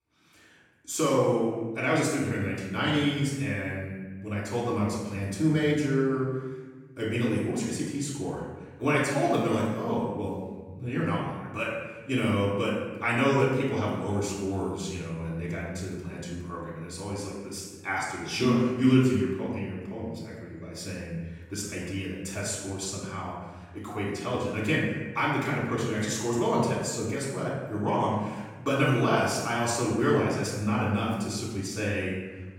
So, and I was a student here in the 1990s. And when I told them I was a Plan 2 major, I immediately, what was your SAT score? And when I told them, they're like, oh, well, you're an outlier. But, you know, but. I know that people have lower scores, you know, and they got into the Plan 2 program, and there's always like this asterisk. Sure. You alluded to po- in your poem, Zachary, by saying this idea that test scores somehow equate intelligence. And again, I'm the kind of person who actually scores well on tests. So guess what? You're wrong. But nevertheless, I also realize that's not enough to simply say,